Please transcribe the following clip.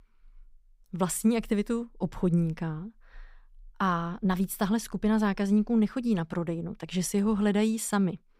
vlastní aktivitu obchodníka. A navíc tahle skupina zákazníků nechodí na prodejnu, takže si ho hledají sami.